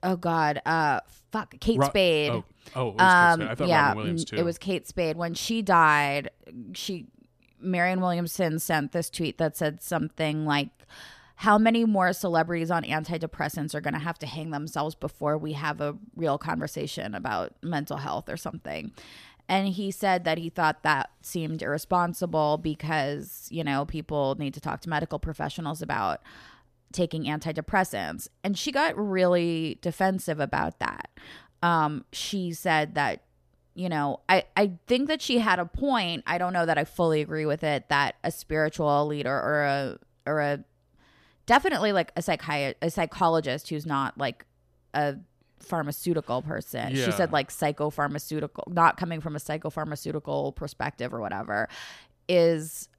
oh god, uh, fuck, Kate Ru- Spade. Oh, oh, it was um, Kate Spade. I thought yeah, Williams too. it was Kate Spade when she died. She, Marion Williamson, sent this tweet that said something like how many more celebrities on antidepressants are gonna have to hang themselves before we have a real conversation about mental health or something and he said that he thought that seemed irresponsible because you know people need to talk to medical professionals about taking antidepressants and she got really defensive about that um, she said that you know I I think that she had a point I don't know that I fully agree with it that a spiritual leader or a or a Definitely, like a psychi- a psychologist who's not like a pharmaceutical person. Yeah. She said, like psychopharmaceutical, not coming from a psychopharmaceutical perspective or whatever, is